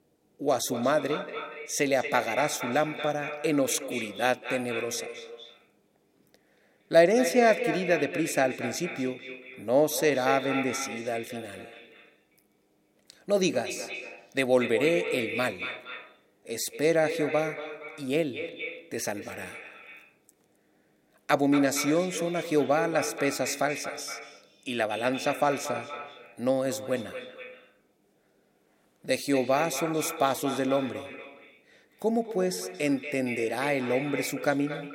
o a su madre, se le apagará su lámpara en oscuridad tenebrosa. La herencia adquirida deprisa al principio no será bendecida al final. No digas, devolveré el mal. Espera a Jehová. Y Él te salvará. Abominación son a Jehová las pesas falsas, y la balanza falsa no es buena. De Jehová son los pasos del hombre. ¿Cómo pues entenderá el hombre su camino?